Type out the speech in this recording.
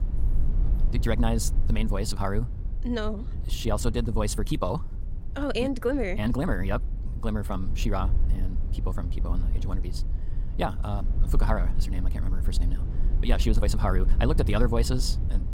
Do, do you recognize the main voice of Haru? no she also did the voice for kipo oh and, and glimmer and glimmer yep glimmer from shira and kipo from kipo and the age of wonder beasts yeah um, Fukahara is her name i can't remember her first name now but yeah she was the voice of haru i looked at the other voices and